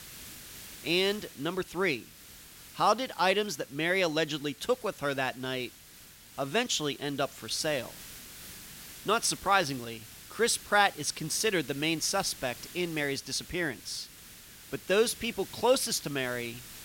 And number three, how did items that Mary allegedly took with her that night eventually end up for sale? Not surprisingly, Chris Pratt is considered the main suspect in Mary's disappearance, but those people closest to Mary